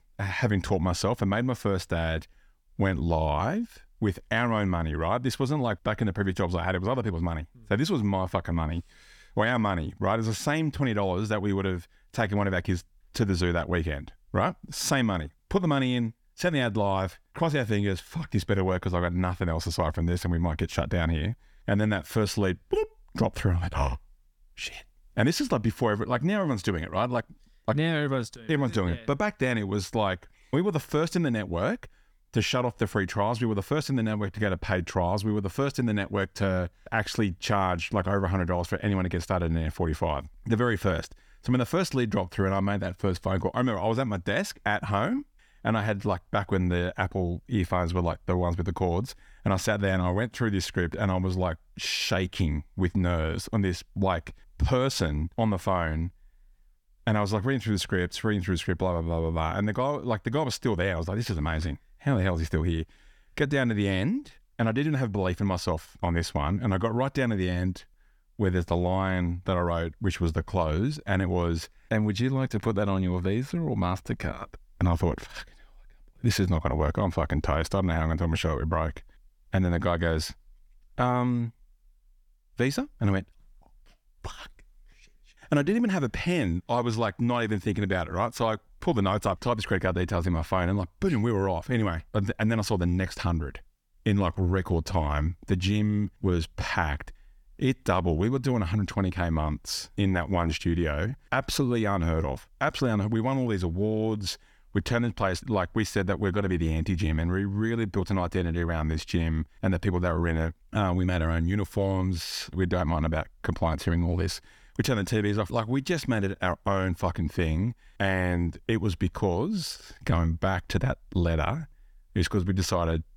having taught myself and made my first ad, went live with our own money, right? This wasn't like back in the previous jobs I had, it was other people's money. Mm. So this was my fucking money. Well our money, right? It was the same twenty dollars that we would have taken one of our kids to the zoo that weekend, right? Same money put the money in, send the ad live, cross our fingers, fuck, this better work because i've got nothing else aside from this and we might get shut down here. and then that first lead bloop, dropped through. And I'm like, oh, shit. and this is like before every, like, now everyone's doing it right. like, like now doing everyone's it, doing it. everyone's doing it. but back then it was like, we were the first in the network to shut off the free trials. we were the first in the network to go to paid trials. we were the first in the network to actually charge like over $100 for anyone to get started in air 45. the very first. so when the first lead dropped through and i made that first phone call, i remember i was at my desk at home and i had like back when the apple earphones were like the ones with the cords and i sat there and i went through this script and i was like shaking with nerves on this like person on the phone and i was like reading through the scripts reading through the script blah blah blah blah blah and the guy like the guy was still there i was like this is amazing how the hell is he still here get down to the end and i didn't have belief in myself on this one and i got right down to the end where there's the line that i wrote which was the close and it was and would you like to put that on your visa or mastercard and I thought, no, I can't this is not going to work. I'm fucking toast. I don't know how I'm going to tell my show it broke. And then the guy goes, um, visa, and I went, oh, fuck, shit, shit. and I didn't even have a pen. I was like, not even thinking about it, right? So I pulled the notes up, typed his credit card details in my phone, and like, boom, we were off. Anyway, and then I saw the next hundred in like record time. The gym was packed. It doubled. We were doing 120k months in that one studio, absolutely unheard of, absolutely unheard. Of. We won all these awards we turned this place like we said that we've got to be the anti-gym and we really built an identity around this gym and the people that were in it uh, we made our own uniforms we don't mind about compliance hearing all this we turned the tvs off like we just made it our own fucking thing and it was because going back to that letter is because we decided